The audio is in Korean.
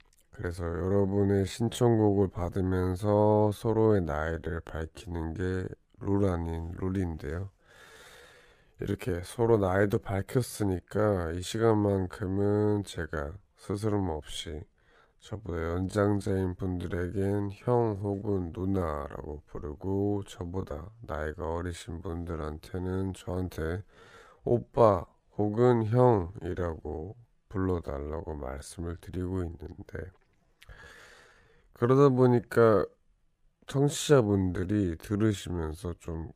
그래서 여러분의 신청곡을 받으면서 서로의 나이를 밝히는 게룰 아닌 룰인데요. 이렇게 서로 나이도 밝혔으니까 이 시간만큼은 제가 스스럼 없이 저보다 연장자인 분들에겐 형 혹은 누나라고 부르고 저보다 나이가 어리신 분들한테는 저한테 오빠 혹은 형이라고 불러달라고 말씀을 드리고 있는데 그러다 보니까 청취자분들이 들으시면서 좀